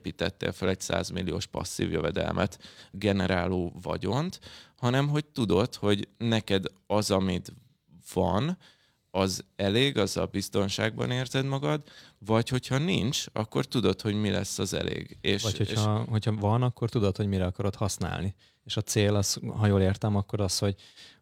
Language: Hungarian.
fel egy 100 milliós passzív jövedelmet generáló vagyont, hanem hogy tudod, hogy neked az, amit van, az elég, az a biztonságban érted magad, vagy hogyha nincs, akkor tudod, hogy mi lesz az elég. És, vagy hogyha, és... hogyha van, akkor tudod, hogy mire akarod használni. És a cél, az, ha jól értem, akkor az, hogy